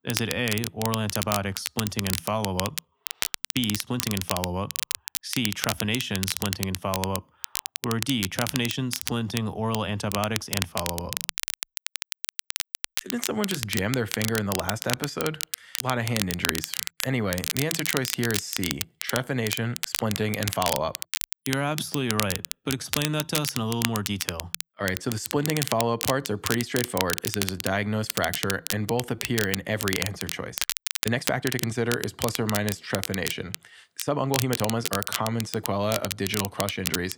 Is it A, oral antibiotics, splinting and follow up? B, splinting and follow up? C, trephination, splinting and follow up? Or D, trephination, splinting, oral antibiotics and follow up? Didn't someone just jam their finger in the last episode? A lot of hand injuries. Anyway, the answer choice here is C trephination, splinting, and follow up. You're absolutely right, but explain that to us in a little more detail. All right, so the splinting and follow up parts are pretty straightforward as there's a diagnosed fracture and both appear in every answer choice. The next factor to consider is plus or minus trephanation. Subungual hematomas are a common sequela of digital crush injuries